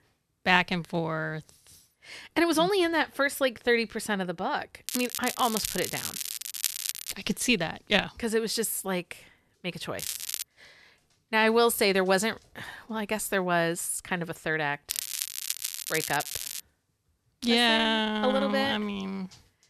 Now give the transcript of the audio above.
back and forth. And it was only in that first like 30% of the book. I mean, I almost put it down. I could see that. Yeah. Because it was just like, make a choice. Now, I will say there wasn't, well, I guess there was kind of a third act breakup. Yeah. Lesson, a little bit. I mean,